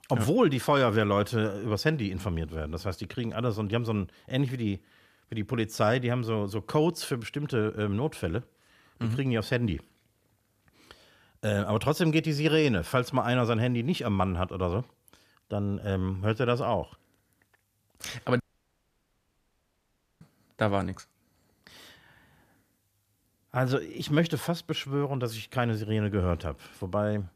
Obwohl die Feuerwehrleute übers Handy informiert werden. Das heißt, die kriegen alles und die haben so ein, ähnlich wie die die Polizei, die haben so so Codes für bestimmte ähm, Notfälle. Die Mhm. kriegen die aufs Handy. Ähm, Aber trotzdem geht die Sirene. Falls mal einer sein Handy nicht am Mann hat oder so, dann ähm, hört er das auch. Aber Da war nichts. Also ich möchte fast beschwören, dass ich keine Sirene gehört habe. Wobei